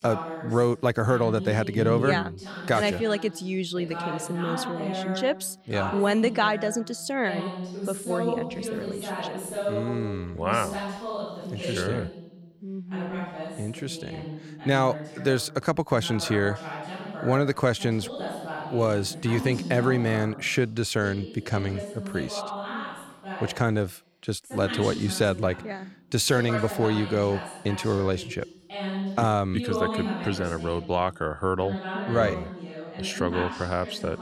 a road like a hurdle that they had to get over. yeah gotcha. And I feel like it's usually the case in most relationships. Yeah. When the guy doesn't discern before he enters the relationship. Mm, wow, know. interesting. Sure. Mm-hmm. Interesting. Now, there's a couple questions here. One of the questions was, "Do you think every man should discern becoming a priest?" Mm. Which kind of just led to what you said, like yeah. discerning before you go into a relationship, because um, that could present a roadblock or a hurdle, right? A, a struggle, perhaps that